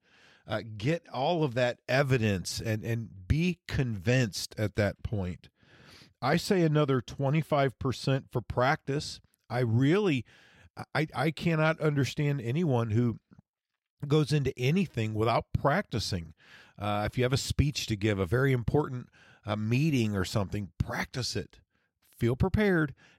Uh, get all of that evidence and and be convinced at that point. I say another 25% for practice. I really I, I cannot understand anyone who goes into anything without practicing. Uh, if you have a speech to give, a very important uh, meeting or something, practice it. Feel prepared.